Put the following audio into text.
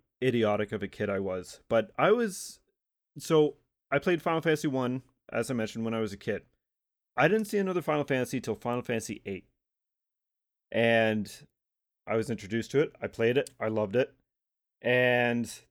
idiotic of a kid i was but i was so i played final fantasy one as i mentioned when i was a kid i didn't see another final fantasy till final fantasy eight and i was introduced to it i played it i loved it and